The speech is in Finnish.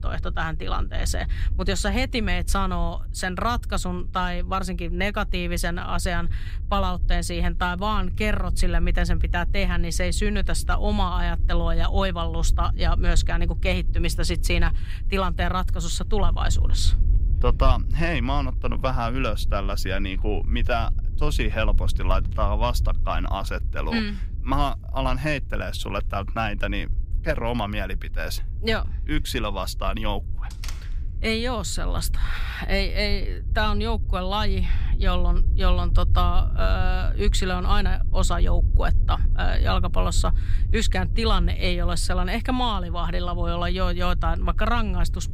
tähän tilanteeseen. Mutta jos sä heti meet sanoo sen ratkaisun tai varsinkin negatiivisen asian palautteen siihen tai vaan kerrot sille, miten sen pitää tehdä, niin se ei synnytä sitä omaa ajattelua ja oivallusta ja myöskään niin kuin kehittymistä sit siinä tilanteen ratkaisussa tulevaisuudessa. Tota, hei, mä oon ottanut vähän ylös tällaisia, niin kuin, mitä tosi helposti laitetaan vastakkainasetteluun. Mm. Mä alan heittelee sulle täältä näitä, niin kerro oma mielipiteesi. Yksilö vastaan joukkue. Ei ole sellaista. Ei, ei. Tämä on joukkueen laji, jolloin, jolloin tota, ö, yksilö on aina osa joukkuetta. Ö, jalkapallossa yskään tilanne ei ole sellainen. Ehkä maalivahdilla voi olla jo, joitain, vaikka